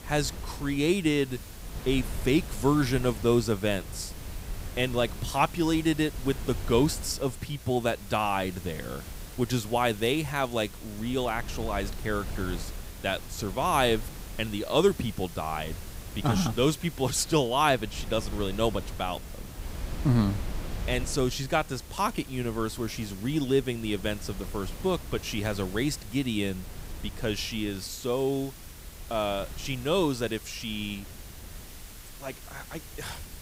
has created a fake version of those events and like populated it with the ghosts of people that died there. Which is why they have like real actualized characters that survive, and the other people died because uh-huh. those people are still alive, and she doesn't really know much about them mm-hmm. and so she's got this pocket universe where she's reliving the events of the first book, but she has erased Gideon because she is so uh, she knows that if she like I, I